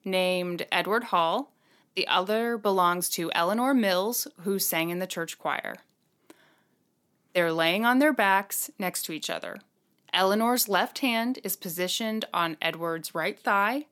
named Edward Hall. The other belongs to Eleanor Mills, who sang in the church choir. They're laying on their backs next to each other. Eleanor's left hand is positioned on Edward's right thigh,